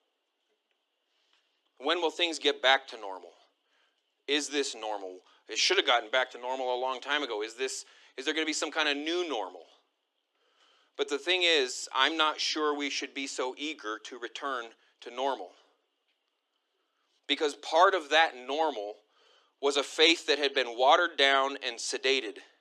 When will things get back to normal? Is this normal? It should have gotten back to normal a long time ago. Is this is there gonna be some kind of new normal? But the thing is, I'm not sure we should be so eager to return to normal. Because part of that normal was a faith that had been watered down and sedated